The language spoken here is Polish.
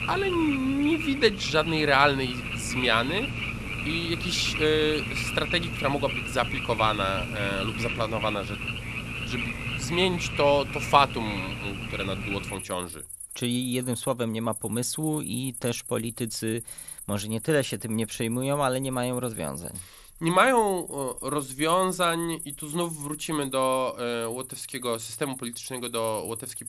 ale nie widać żadnej realnej zmiany i jakiejś strategii, która mogła być zaaplikowana lub zaplanowana, żeby zmienić to, to fatum, które nad dółotwą ciąży. Czyli jednym słowem, nie ma pomysłu i też politycy może nie tyle się tym nie przejmują, ale nie mają rozwiązań. Nie mają rozwiązań i tu znów wrócimy do łotewskiego systemu politycznego, do łotewskiej